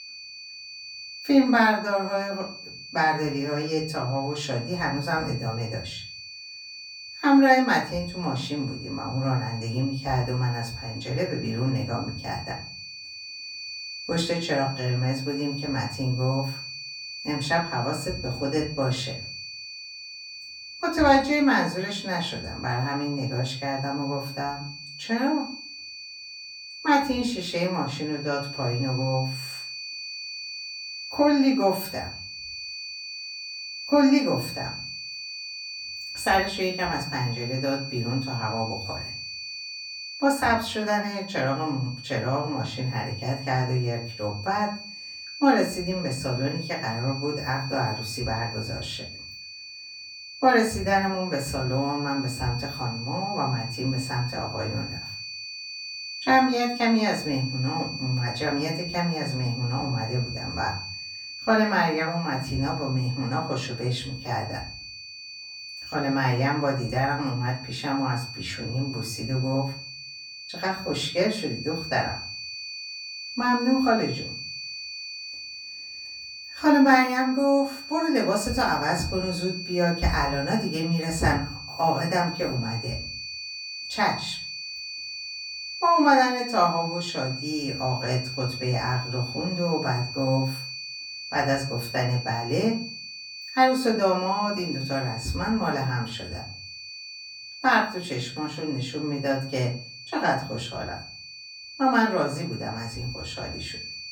فیلم برداری های تاها و شادی هنوز هم ادامه داشت. همراه متین تو ماشین بودیم و اون رانندگی میکرد و من از پنجره به بیرون نگاه میکردم. پشت چرا قرمز بودیم که متین گفت امشب حواست به خودت باشه. متوجه منظورش نشدم. برای همین نگاش کردم و گفتم چرا؟ متین شیشه ماشین رو داد پایین و گفت کلی گفتم. کلی گفتم. سرش رو یکم از پنجره داد بیرون تا هوا بخوره. با سبز شدن چراغ چراغ ماشین حرکت کرد و یک بعد ما رسیدیم به سالنی که قرار بود عقد و عروسی برگزار شه. با رسیدنمون به سالن من به سمت خانما و متین به سمت آقایون رفت. جمعیت کمی از مهمونا جمعیت کمی از اومده بودن و خاله مریم و متینا با مهمونا خوشو بش میکردن. خاله مریم با دیدنم اومد پیشم و از پیشونیم بوسید و گفت چقدر خوشگل شدی دخترم ممنون خالجون جون خاله گفت برو لباس تو عوض کن و زود بیا که الانا دیگه میرسن عاقدم که اومده چشم با اومدن تاها و شادی عاقد خطبه عقل رو خوند و بعد گفت بعد از گفتن بله عروس و داماد این دوتا رسما مال هم شدن برق تو چشماشون نشون میداد که چقدر خوشحالند؟ و من راضی بودم از این خوشحالی شد